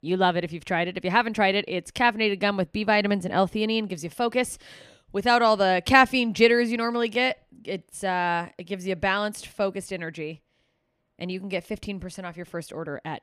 You love it if you've tried it. If you haven't tried it, it's caffeinated gum with B vitamins and L theanine, gives you focus without all the caffeine jitters you normally get. It's uh, It gives you a balanced, focused energy. And you can get 15% off your first order at